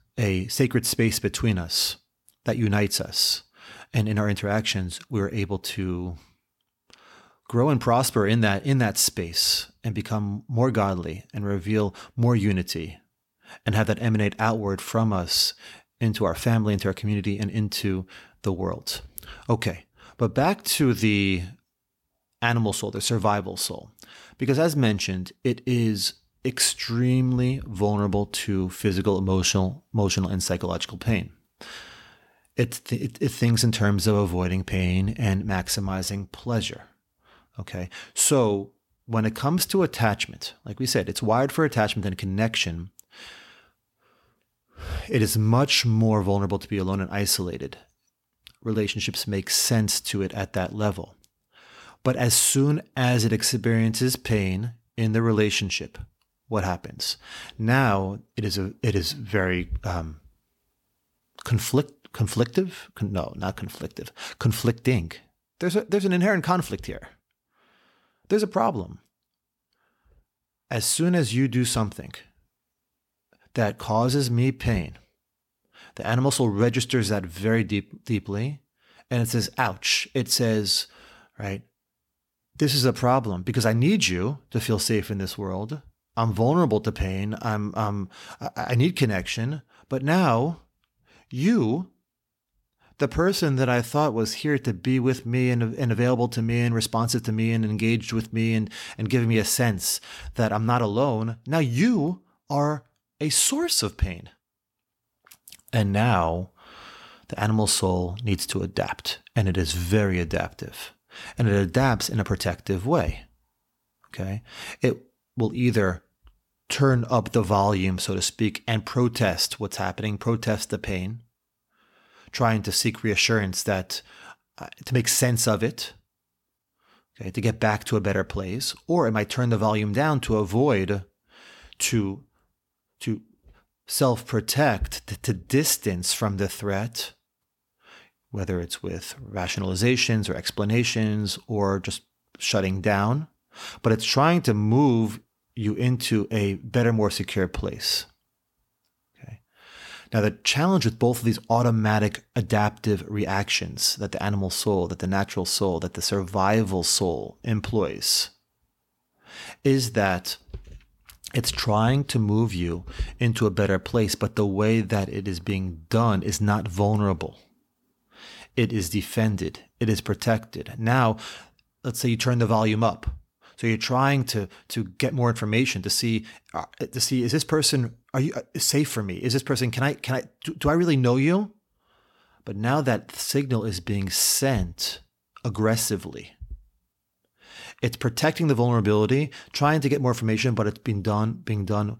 a sacred space between us that unites us. And in our interactions, we're able to grow and prosper in that, in that space and become more godly and reveal more unity and have that emanate outward from us into our family, into our community, and into the world. okay, but back to the animal soul, the survival soul, because as mentioned, it is extremely vulnerable to physical, emotional, emotional, and psychological pain. it, th- it, it thinks in terms of avoiding pain and maximizing pleasure. Okay, so when it comes to attachment, like we said, it's wired for attachment and connection, it is much more vulnerable to be alone and isolated. Relationships make sense to it at that level. But as soon as it experiences pain in the relationship, what happens? Now it is a it is very um, conflict conflictive Con- no, not conflictive. conflicting. There's, a, there's an inherent conflict here there's a problem as soon as you do something that causes me pain the animal soul registers that very deep, deeply and it says ouch it says right this is a problem because i need you to feel safe in this world i'm vulnerable to pain i'm um, I-, I need connection but now you the person that I thought was here to be with me and, and available to me and responsive to me and engaged with me and, and giving me a sense that I'm not alone, now you are a source of pain. And now the animal soul needs to adapt. And it is very adaptive. And it adapts in a protective way. Okay. It will either turn up the volume, so to speak, and protest what's happening, protest the pain. Trying to seek reassurance that uh, to make sense of it, okay, to get back to a better place, or it might turn the volume down to avoid, to to self-protect, to, to distance from the threat. Whether it's with rationalizations or explanations or just shutting down, but it's trying to move you into a better, more secure place. Now, the challenge with both of these automatic adaptive reactions that the animal soul, that the natural soul, that the survival soul employs is that it's trying to move you into a better place, but the way that it is being done is not vulnerable. It is defended, it is protected. Now, let's say you turn the volume up. So you're trying to to get more information to see, uh, to see is this person are you uh, safe for me is this person can I can I do, do I really know you, but now that signal is being sent aggressively. It's protecting the vulnerability, trying to get more information, but it's being done being done